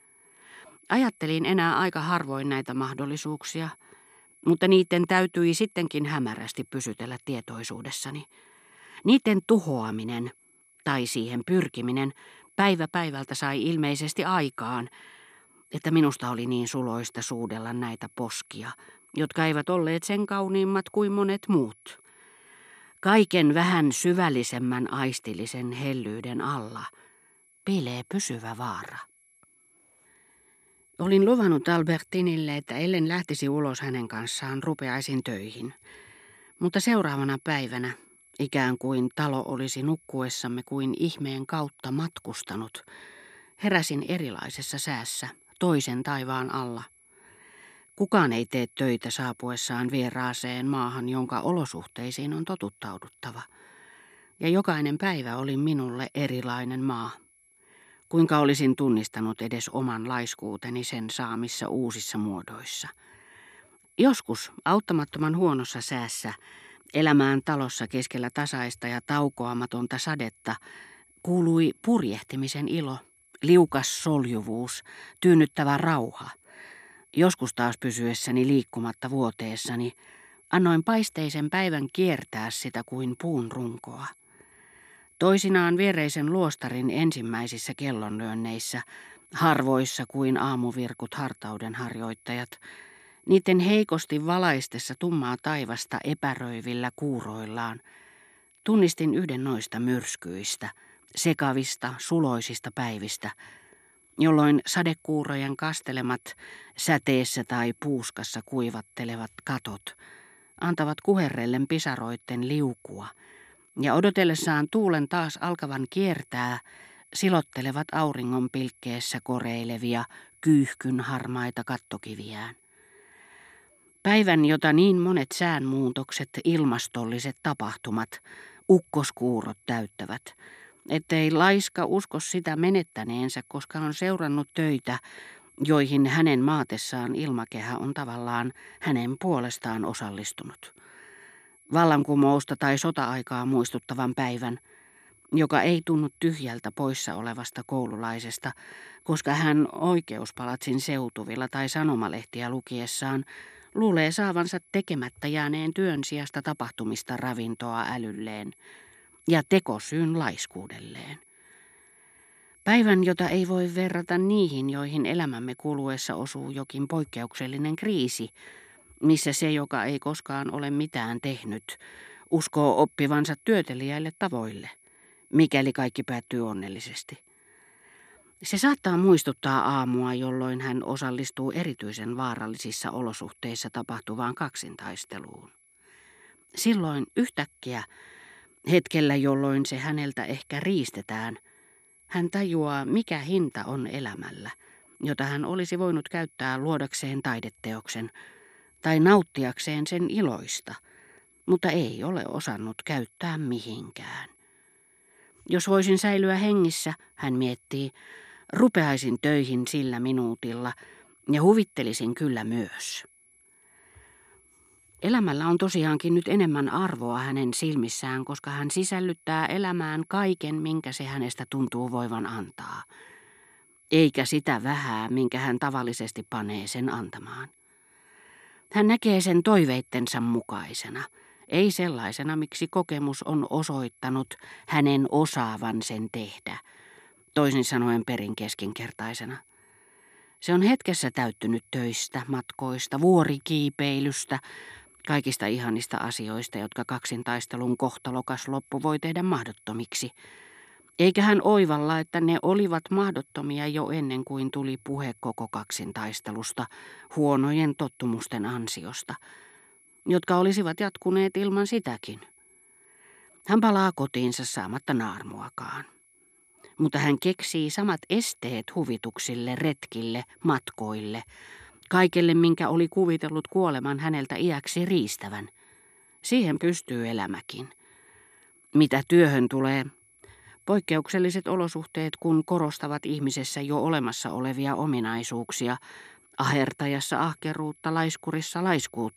Ajattelin enää aika harvoin näitä mahdollisuuksia, mutta niiden täytyi sittenkin hämärästi pysytellä tietoisuudessani. Niiden tuhoaminen tai siihen pyrkiminen päivä päivältä sai ilmeisesti aikaan, että minusta oli niin suloista suudella näitä poskia, jotka eivät olleet sen kauniimmat kuin monet muut. Kaiken vähän syvällisemmän aistillisen hellyyden alla Pelee pysyvä vaara. Olin luvannut Albertinille, että Ellen lähtisi ulos hänen kanssaan rupeaisin töihin. Mutta seuraavana päivänä, ikään kuin talo olisi nukkuessamme kuin ihmeen kautta matkustanut, heräsin erilaisessa säässä, toisen taivaan alla, Kukaan ei tee töitä saapuessaan vieraaseen maahan, jonka olosuhteisiin on totuttauduttava. Ja jokainen päivä oli minulle erilainen maa. Kuinka olisin tunnistanut edes oman laiskuuteni sen saamissa uusissa muodoissa? Joskus auttamattoman huonossa säässä elämään talossa keskellä tasaista ja taukoamatonta sadetta kuului purjehtimisen ilo, liukas soljuvuus, tyynnyttävä rauha joskus taas pysyessäni liikkumatta vuoteessani, annoin paisteisen päivän kiertää sitä kuin puun runkoa. Toisinaan viereisen luostarin ensimmäisissä kellonlyönneissä, harvoissa kuin aamuvirkut hartauden harjoittajat, niiden heikosti valaistessa tummaa taivasta epäröivillä kuuroillaan, tunnistin yhden noista myrskyistä, sekavista, suloisista päivistä, jolloin sadekuurojen kastelemat säteessä tai puuskassa kuivattelevat katot antavat kuherrellen pisaroitten liukua, ja odotellessaan tuulen taas alkavan kiertää silottelevat auringonpilkkeessä koreilevia kyyhkyn harmaita kattokiviään. Päivän, jota niin monet säänmuutokset, ilmastolliset tapahtumat, ukkoskuurot täyttävät, ettei laiska usko sitä menettäneensä, koska on seurannut töitä, joihin hänen maatessaan ilmakehä on tavallaan hänen puolestaan osallistunut. Vallankumousta tai sota-aikaa muistuttavan päivän, joka ei tunnu tyhjältä poissa olevasta koululaisesta, koska hän oikeuspalatsin seutuvilla tai sanomalehtiä lukiessaan luulee saavansa tekemättä jääneen työn sijasta tapahtumista ravintoa älylleen ja tekosyyn laiskuudelleen. Päivän, jota ei voi verrata niihin, joihin elämämme kuluessa osuu jokin poikkeuksellinen kriisi, missä se, joka ei koskaan ole mitään tehnyt, uskoo oppivansa työtelijäille tavoille, mikäli kaikki päättyy onnellisesti. Se saattaa muistuttaa aamua, jolloin hän osallistuu erityisen vaarallisissa olosuhteissa tapahtuvaan kaksintaisteluun. Silloin yhtäkkiä Hetkellä jolloin se häneltä ehkä riistetään, hän tajuaa mikä hinta on elämällä, jota hän olisi voinut käyttää luodakseen taideteoksen tai nauttiakseen sen iloista, mutta ei ole osannut käyttää mihinkään. Jos voisin säilyä hengissä, hän miettii, rupeaisin töihin sillä minuutilla ja huvittelisin kyllä myös. Elämällä on tosiaankin nyt enemmän arvoa hänen silmissään, koska hän sisällyttää elämään kaiken, minkä se hänestä tuntuu voivan antaa. Eikä sitä vähää, minkä hän tavallisesti panee sen antamaan. Hän näkee sen toiveittensa mukaisena, ei sellaisena, miksi kokemus on osoittanut hänen osaavan sen tehdä, toisin sanoen perin keskinkertaisena. Se on hetkessä täyttynyt töistä, matkoista, vuorikiipeilystä, Kaikista ihanista asioista, jotka kaksintaistelun kohtalokas loppu voi tehdä mahdottomiksi. Eikä hän oivalla, että ne olivat mahdottomia jo ennen kuin tuli puhe koko kaksintaistelusta huonojen tottumusten ansiosta, jotka olisivat jatkuneet ilman sitäkin. Hän palaa kotiinsa saamatta naarmuakaan. Mutta hän keksii samat esteet huvituksille, retkille, matkoille. Kaikelle, minkä oli kuvitellut kuoleman häneltä iäksi riistävän. Siihen pystyy elämäkin. Mitä työhön tulee? Poikkeukselliset olosuhteet, kun korostavat ihmisessä jo olemassa olevia ominaisuuksia. Ahertajassa ahkeruutta, laiskurissa